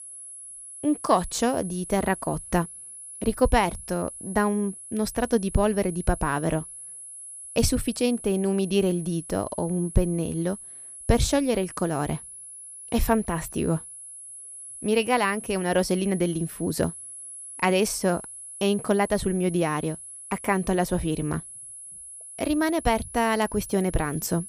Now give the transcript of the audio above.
Un coccio di terracotta ricoperto da uno strato di polvere di papavero. È sufficiente inumidire il dito o un pennello per sciogliere il colore. È fantastico. Mi regala anche una rosellina dell'infuso. Adesso è incollata sul mio diario, accanto alla sua firma. Rimane aperta la questione pranzo.